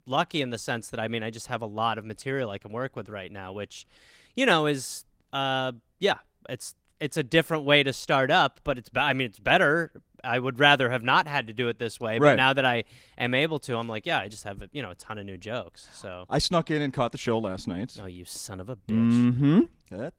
lucky in the sense that I mean I just have a lot of material I can work with right now which you know is uh yeah it's it's a different way to start up but it's be- I mean it's better I would rather have not had to do it this way, but right. now that I am able to, I'm like, yeah, I just have a, you know a ton of new jokes. So I snuck in and caught the show last night. Oh, you son of a bitch! Mm-hmm.